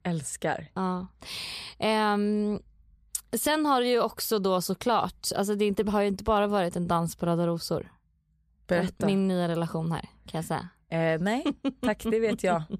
älskar. Ja. Eh, sen har det ju också då såklart, alltså det inte, har ju inte bara varit en dans på röda rosor. Beata. Min nya relation här kan jag säga. Eh, nej, tack det vet jag.